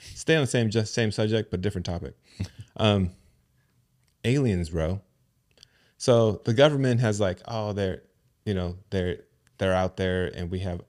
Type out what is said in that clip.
Stay on the same just same subject, but different topic. um aliens, bro. So the government has like, oh, they're, you know, they're they're out there and we have